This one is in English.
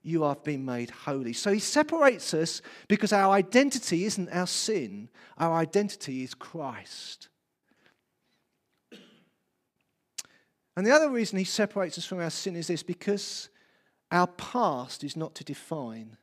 You have been made holy. So he separates us because our identity isn't our sin, our identity is Christ. And the other reason he separates us from our sin is this because our past is not to define